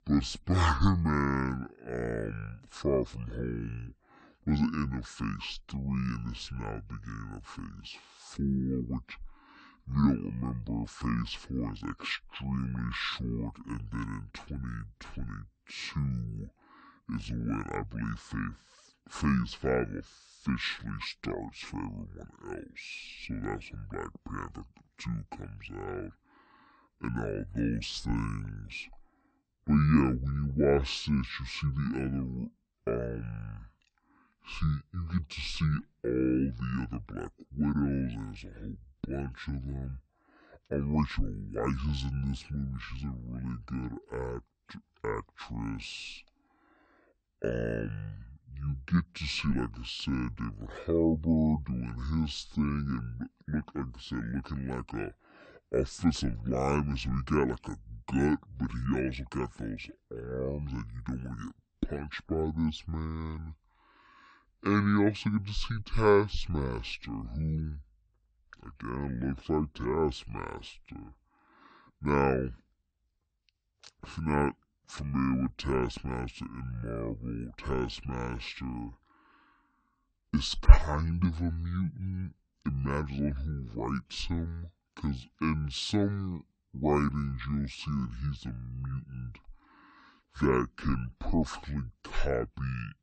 but spider-man um far from home was the end of phase three and is now the beginning of phase four which if you don't remember phase four is extremely short and then in 2022 is when i believe fa- phase five officially starts for everyone else so that's when black panther 2 comes out and all those things but yeah when you watch this you see the other um see you get to see all the other black widows and there's a whole bunch of them um, Rachel Weiss is in this movie. She's a really good act actress. Um, you get to see, like I said, David Harbour doing his thing and look, like I said, looking like a offensive lineman. So he got like a gut, but he also got those arms that you don't want to get punched by this man. And you also get to see Taskmaster, who again looks like Taskmaster. Now, if you're not familiar with Taskmaster in Marvel, Taskmaster is kind of a mutant. It matters on who writes him. Cause in some writings you'll see that he's a mutant that can perfectly copy